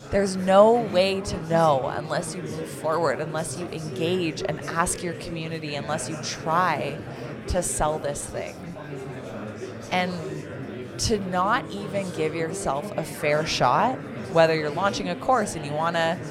there's no way to know unless you move forward unless you engage and ask your community unless you try to sell this thing and to not even give yourself a fair shot whether you're launching a course and you want to